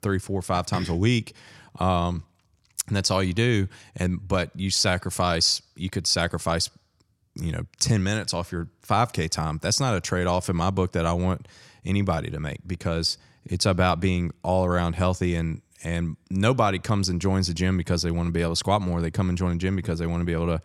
three, four, five times a week. Um, and that's all you do. And, but you sacrifice, you could sacrifice, you know, 10 minutes off your 5K time. That's not a trade off in my book that I want anybody to make because it's about being all around healthy. And, and nobody comes and joins the gym because they want to be able to squat more. They come and join the gym because they want to be able to,